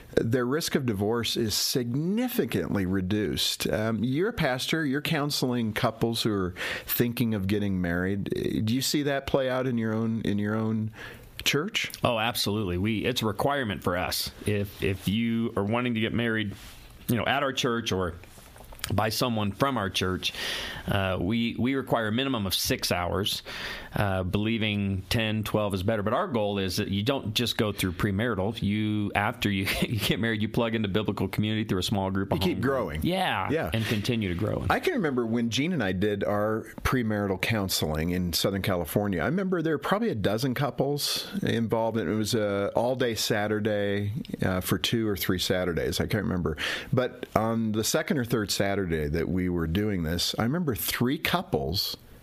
their risk of divorce is significantly reduced um, you're a pastor you're counseling couples who are thinking of getting married do you see that play out in your own in your own church oh absolutely we it's a requirement for us if if you are wanting to get married you know at our church or by someone from our church uh, we we require a minimum of six hours uh, believing 10, 12 is better, but our goal is that you don't just go through premarital. You after you, you get married, you plug into biblical community through a small group. Of you homes, keep growing, right? yeah, yeah, and continue to grow. I can remember when Gene and I did our premarital counseling in Southern California. I remember there were probably a dozen couples involved, and in it. it was a all day Saturday uh, for two or three Saturdays. I can't remember, but on the second or third Saturday that we were doing this, I remember three couples